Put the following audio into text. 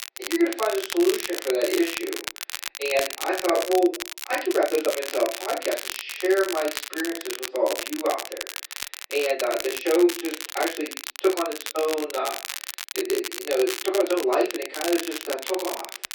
and you're going to find a solution for that issue and i thought well i could wrap those up into a podcast and share my experiences with all of you out there and uh, the show just actually took on its own uh, it, it you know it took on its own life and it kind of just uh, took off